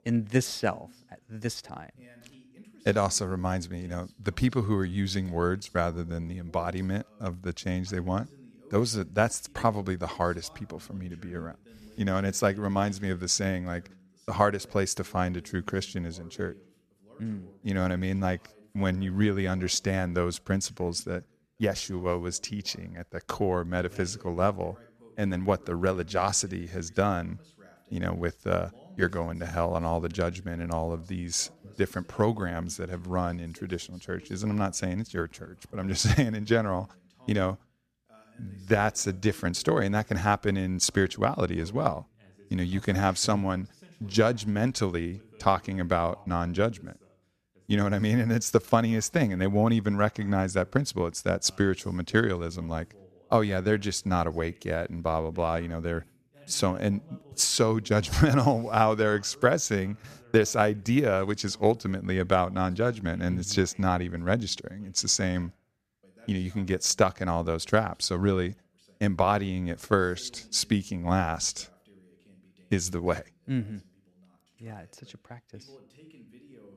in this self, at this time. It also reminds me, you know, the people who are using words rather than the embodiment of the change they want, Those are, that's probably the hardest people for me to be around. You know, and it's like, reminds me of the saying, like, the hardest place to find a true Christian is in church. You know what I mean? Like when you really understand those principles that Yeshua was teaching at the core metaphysical level, and then what the religiosity has done, you know, with the uh, you're going to hell and all the judgment and all of these different programs that have run in traditional churches. And I'm not saying it's your church, but I'm just saying in general, you know, that's a different story. And that can happen in spirituality as well. You know, you can have someone judgmentally talking about non judgment. You know what I mean? And it's the funniest thing. And they won't even recognize that principle. It's that spiritual materialism like, oh, yeah, they're just not awake yet and blah, blah, blah. You know, they're so, and it's so judgmental how they're expressing this idea, which is ultimately about non judgment. And mm-hmm. it's just not even registering. It's the same, you know, you can get stuck in all those traps. So really embodying it first, speaking last is the way. Mm-hmm. Yeah, it's such a practice.